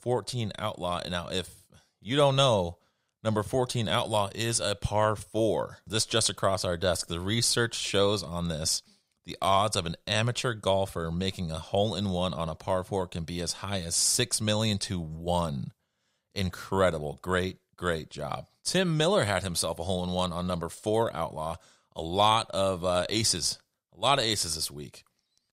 14 Outlaw. And Now, if you don't know, number 14 Outlaw is a par four. This just across our desk. The research shows on this the odds of an amateur golfer making a hole in one on a par four can be as high as 6 million to one. Incredible. Great, great job. Tim Miller had himself a hole-in-one on number four, Outlaw. A lot of uh, aces. A lot of aces this week.